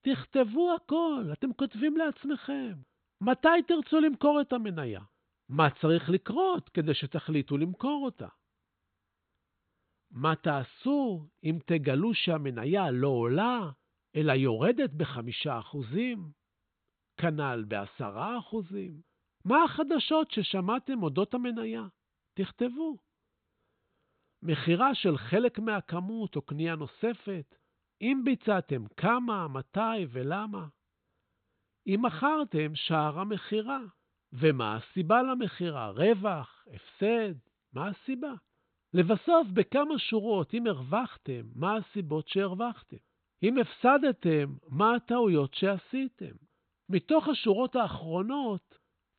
תכתבו הכל, אתם כותבים לעצמכם. מתי תרצו למכור את המניה? מה צריך לקרות כדי שתחליטו למכור אותה? מה תעשו אם תגלו שהמניה לא עולה, אלא יורדת בחמישה אחוזים? כנ"ל בעשרה אחוזים? מה החדשות ששמעתם אודות המניה? תכתבו. מכירה של חלק מהכמות או קנייה נוספת אם ביצעתם כמה, מתי ולמה? אם מכרתם שער המכירה. ומה הסיבה למכירה? רווח? הפסד? מה הסיבה? לבסוף, בכמה שורות, אם הרווחתם, מה הסיבות שהרווחתם? אם הפסדתם, מה הטעויות שעשיתם? מתוך השורות האחרונות